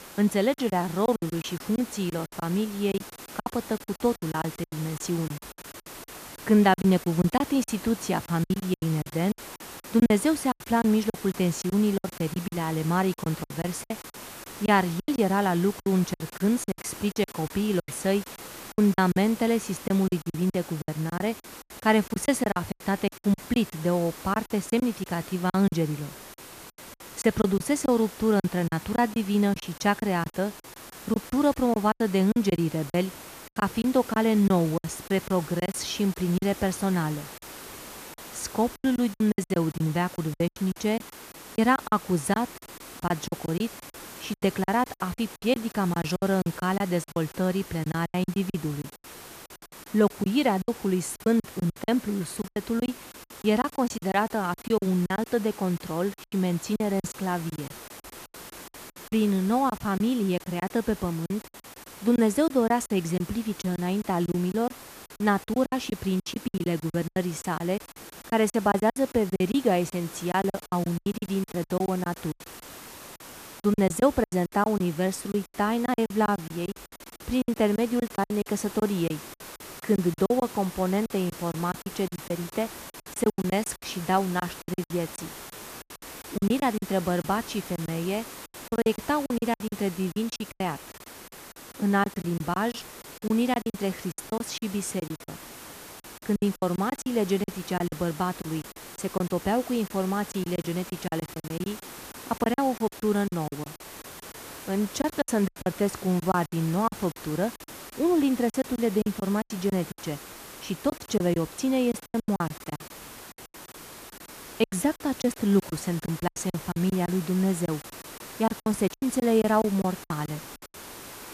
înțelegerea rolului și funcțiilor familiei capătă cu totul alte dimensiuni. Când a binecuvântat instituția familiei în Eden, Dumnezeu se afla în mijlocul tensiunilor teribile ale marii controverse iar el era la lucru încercând să explice copiilor săi fundamentele sistemului divin de guvernare care fuseseră afectate cumplit de o parte semnificativă a îngerilor. Se produsese o ruptură între natura divină și cea creată, ruptură promovată de îngerii rebeli, ca fiind o cale nouă spre progres și împlinire personală. Scopul lui Dumnezeu din veacuri veșnice era acuzat, bagiocorit, și declarat a fi piedica majoră în calea dezvoltării plenare a individului. Locuirea Duhului Sfânt în templul sufletului era considerată a fi o unealtă de control și menținere în sclavie. Prin noua familie creată pe pământ, Dumnezeu dorea să exemplifice înaintea lumilor natura și principiile guvernării sale, care se bazează pe veriga esențială a unirii dintre două naturi. Dumnezeu prezenta universului taina Evlaviei prin intermediul tainei căsătoriei, când două componente informatice diferite se unesc și dau naștere vieții. Unirea dintre bărbat și femeie proiecta unirea dintre Divin și Creat. În alt limbaj, unirea dintre Hristos și Biserică. Când informațiile genetice ale bărbatului se contopeau cu informațiile genetice ale femeii. Apărea o făptură nouă. Încearcă să îndepărtezi cumva din noua făptură unul dintre seturile de informații genetice, și tot ce vei obține este moartea. Exact acest lucru se întâmplase în familia lui Dumnezeu, iar consecințele erau mortale.